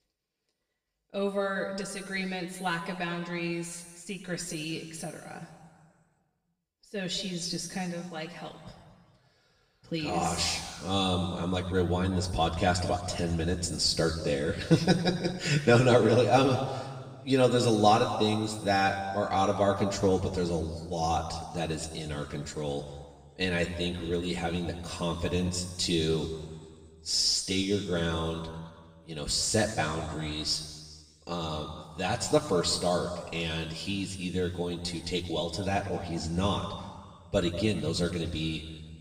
Over disagreements, lack of boundaries, secrecy, etc. So she's just kind of like help. Please. Gosh. Um, I'm like rewind this podcast about ten minutes and start there. no, not really. Um you know, there's a lot of things that are out of our control, but there's a lot that is in our control. And I think really having the confidence to stay your ground, you know, set boundaries um that's the first start and he's either going to take well to that or he's not but again those are going to be